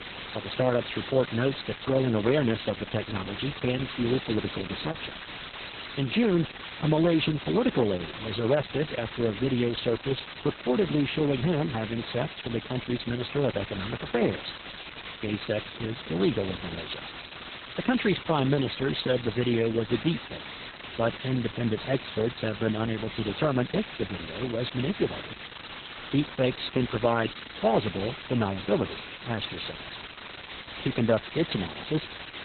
but the startup's report notes that growing awareness of the technology can fuel political deception. In June, a Malaysian political aide was arrested after a video surfaced purportedly showing him having sex with the country's minister of economic affairs. Gay sex is illegal in Malaysia. The country's prime minister said the video was a deepfake, but independent experts have been unable to determine if the video was manipulated. Deepfakes can provide plausible deniability, Astor says. To conduct its analysis,